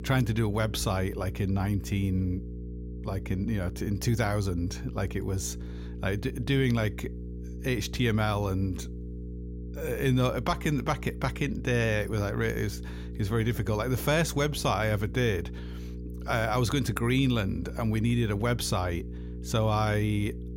trying to do a website like in nineteen, like in you know t- in two thousand, like it was like, d- doing like HTML and. In the, back in the back it back in day it was like really, it, was, it was very difficult like the first website i ever did uh, i was going to greenland and we needed a website so i